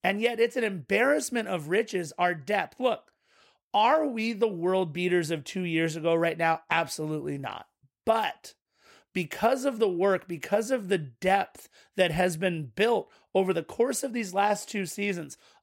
And yet, it's an embarrassment of riches, our depth. Look, are we the world beaters of two years ago right now? Absolutely not. But because of the work, because of the depth that has been built over the course of these last two seasons,